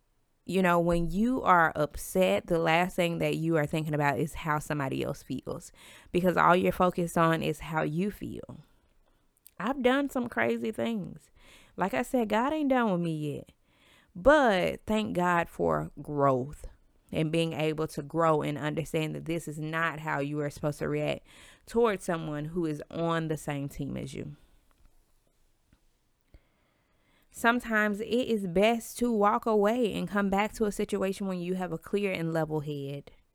you know, when you are upset, the last thing that you are thinking about is how somebody else feels because all you're focused on is how you feel. I've done some crazy things. Like I said, God ain't done with me yet. But thank God for growth and being able to grow and understand that this is not how you are supposed to react towards someone who is on the same team as you sometimes it is best to walk away and come back to a situation when you have a clear and level head